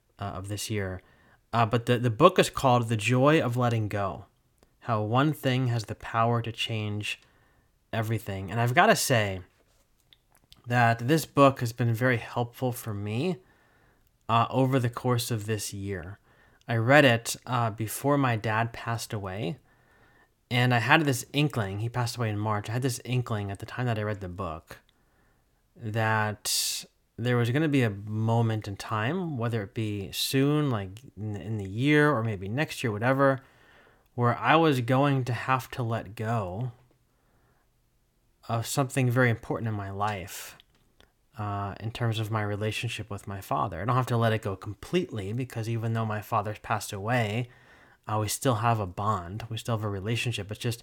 uh, of this year. Uh, but the, the book is called The Joy of Letting Go How One Thing Has the Power to Change Everything. And I've got to say that this book has been very helpful for me uh, over the course of this year. I read it uh, before my dad passed away. And I had this inkling, he passed away in March. I had this inkling at the time that I read the book. That there was going to be a moment in time, whether it be soon, like in the year or maybe next year, whatever, where I was going to have to let go of something very important in my life uh, in terms of my relationship with my father. I don't have to let it go completely because even though my father's passed away, uh, we still have a bond, we still have a relationship. It's just,